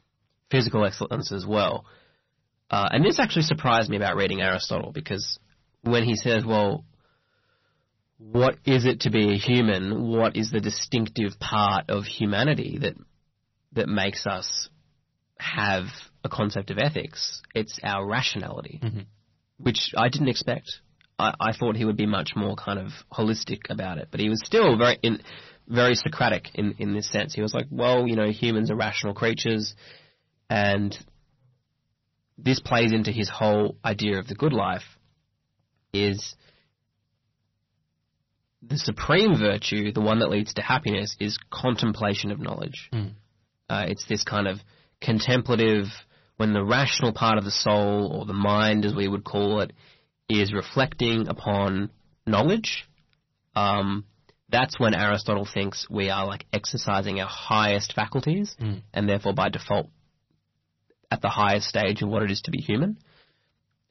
physical excellence as well, uh, and this actually surprised me about reading Aristotle because when he says, "Well, what is it to be a human? What is the distinctive part of humanity that that makes us have a concept of ethics? It's our rationality," mm-hmm. which I didn't expect. I thought he would be much more kind of holistic about it, but he was still very, in, very Socratic in in this sense. He was like, well, you know, humans are rational creatures, and this plays into his whole idea of the good life. Is the supreme virtue, the one that leads to happiness, is contemplation of knowledge. Mm. Uh, it's this kind of contemplative, when the rational part of the soul or the mind, as we would call it is reflecting upon knowledge. Um, that's when Aristotle thinks we are like exercising our highest faculties mm. and therefore by default, at the highest stage of what it is to be human.